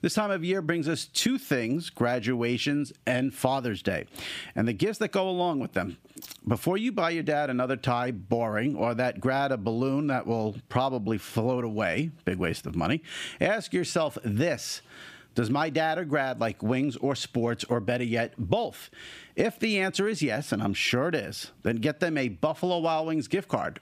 This time of year brings us two things graduations and Father's Day, and the gifts that go along with them. Before you buy your dad another tie, boring, or that grad a balloon that will probably float away, big waste of money, ask yourself this Does my dad or grad like wings or sports, or better yet, both? If the answer is yes, and I'm sure it is, then get them a Buffalo Wild Wings gift card.